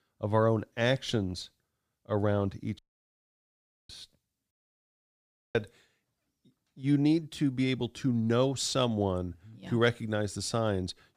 of our own actions around each because said you need to be able to know someone yeah. to recognize the signs